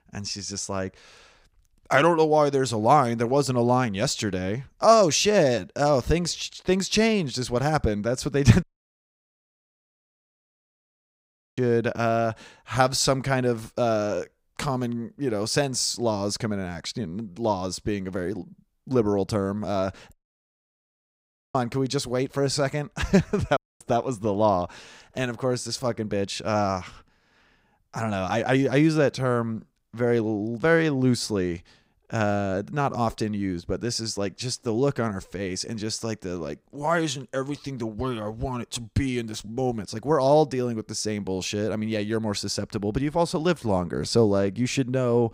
And she's just like I don't know why there's a line. There wasn't a line yesterday. Oh shit! Oh things things changed is what happened. That's what they did. should uh, have some kind of uh, common you know sense laws come in action. You know, laws being a very liberal term. Uh, on, can we just wait for a second? that that was the law, and of course this fucking bitch. Uh, I don't know. I, I I use that term very very loosely. Uh not often used, but this is like just the look on her face and just like the like, why isn't everything the way I want it to be in this moment? It's like we're all dealing with the same bullshit. I mean, yeah, you're more susceptible, but you've also lived longer. So like you should know